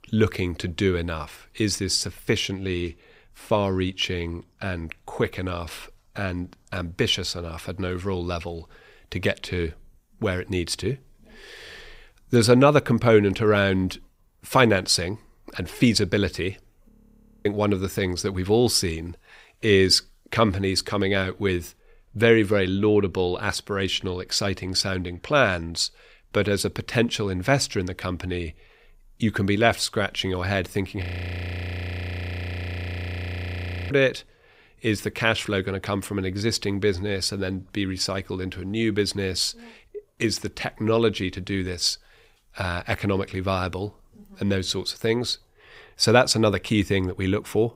looking to do enough? Is this sufficiently far-reaching and quick enough and ambitious enough at an overall level? To get to where it needs to, yeah. there's another component around financing and feasibility, mm-hmm. think one of the things that we've all seen is companies coming out with very, very laudable, aspirational, exciting sounding plans. But as a potential investor in the company, you can be left scratching your head thinking, afford it? Is the cash flow going to come from an existing business and then be recycled into a new business? Yeah. Is the technology to do this uh, economically viable mm-hmm. and those sorts of things? So that's another key thing that we look for.